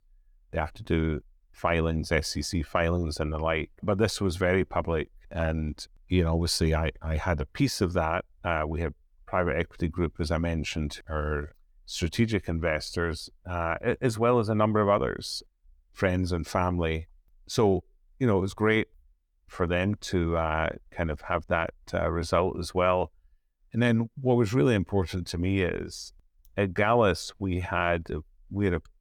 they have to do filings, SEC filings, and the like. But this was very public, and you know, obviously, I, I had a piece of that. Uh, we had private equity group, as I mentioned, our strategic investors, uh, as well as a number of others, friends and family. So you know, it was great. For them to uh, kind of have that uh, result as well. And then, what was really important to me is at Gallus, we had a, we had a